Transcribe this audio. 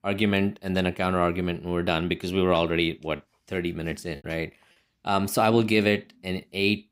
argument and then a counter argument, and we're done because we were already what thirty minutes in, right? Um, so I will give it an eight